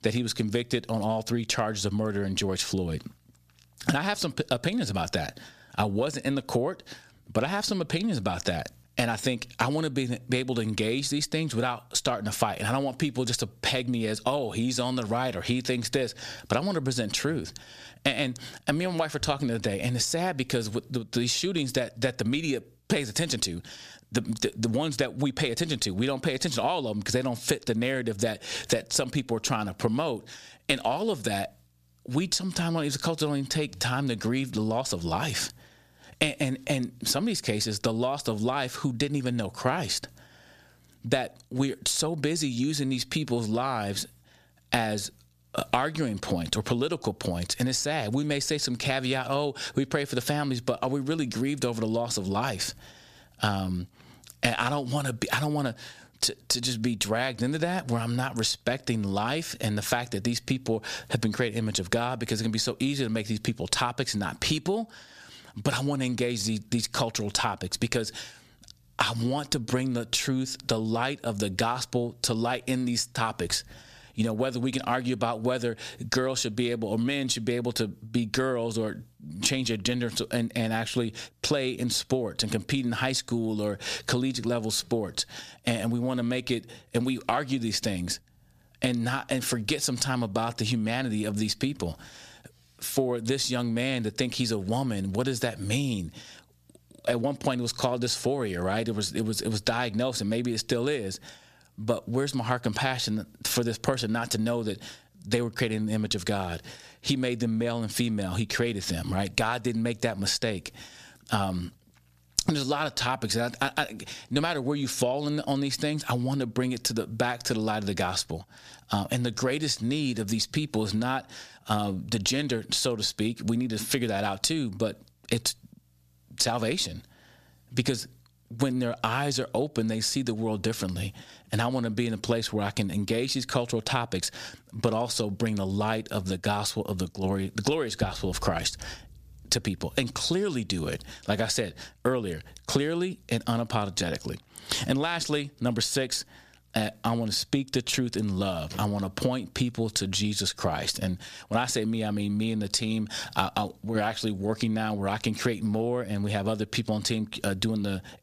that he was convicted on all three charges of murder in George Floyd and i have some opinions about that i wasn't in the court but i have some opinions about that and i think i want to be, be able to engage these things without starting a fight and i don't want people just to peg me as oh he's on the right or he thinks this but i want to present truth and, and, and me and my wife are talking the other day and it's sad because these the shootings that that the media pays attention to the, the the ones that we pay attention to we don't pay attention to all of them because they don't fit the narrative that, that some people are trying to promote and all of that we sometimes, as a culture, don't even take time to grieve the loss of life. And in some of these cases, the loss of life who didn't even know Christ. That we're so busy using these people's lives as arguing points or political points. And it's sad. We may say some caveat, oh, we pray for the families, but are we really grieved over the loss of life? Um, and I don't want to be, I don't want to. To, to just be dragged into that where I'm not respecting life and the fact that these people have been created image of God because it can be so easy to make these people topics and not people. but I want to engage these, these cultural topics because I want to bring the truth, the light of the gospel to light in these topics. you know whether we can argue about whether girls should be able or men should be able to be girls or change their gender and, and actually play in sports and compete in high school or collegiate level sports. And we want to make it, and we argue these things, and not and forget some time about the humanity of these people. For this young man to think he's a woman, what does that mean? At one point, it was called dysphoria, right? It was it was it was diagnosed, and maybe it still is. But where's my heart compassion for this person not to know that they were created in the image of God? He made them male and female. He created them, right? God didn't make that mistake. Um, and there's a lot of topics, and I, I, no matter where you fall in, on these things, I want to bring it to the back to the light of the gospel. Uh, and the greatest need of these people is not uh, the gender, so to speak. We need to figure that out too. But it's salvation, because when their eyes are open, they see the world differently. And I want to be in a place where I can engage these cultural topics, but also bring the light of the gospel of the glory, the glorious gospel of Christ, to people and clearly do it. Like I said earlier clearly and unapologetically and lastly number six i want to speak the truth in love i want to point people to jesus christ and when i say me i mean me and the team I, I, we're actually working now where i can create more and we have other people on team uh, doing the